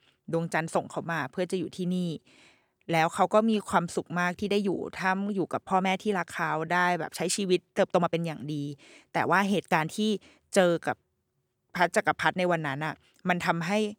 ์ดวงจันทร์ส่งเขามาเพื่อจะอยู่ที่นี่แล้วเขาก็มีความสุขมากที่ได้อยู่ทําอยู่กับพ่อแม่ที่รักเขาได้แบบใช้ชีวิตเติบโตมาเป็นอย่างดีแต่ว่าเหตุการณ์ที่เจอกับพระจกักรพรรดิในวันนั้นอะ่ะมันทําใ